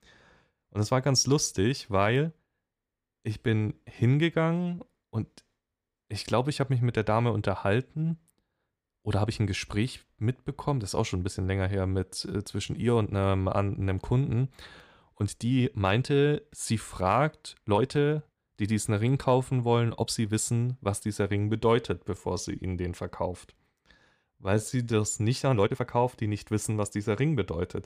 Und es war ganz lustig, weil ich bin hingegangen und ich glaube, ich habe mich mit der Dame unterhalten. Oder habe ich ein Gespräch mitbekommen, das ist auch schon ein bisschen länger her, mit, äh, zwischen ihr und einem, einem Kunden. Und die meinte, sie fragt Leute, die diesen Ring kaufen wollen, ob sie wissen, was dieser Ring bedeutet, bevor sie ihnen den verkauft. Weil sie das nicht an Leute verkauft, die nicht wissen, was dieser Ring